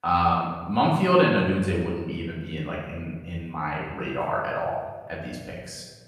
Um, Mumfield and Adunze wouldn't be even be in like in in my radar at all at these picks.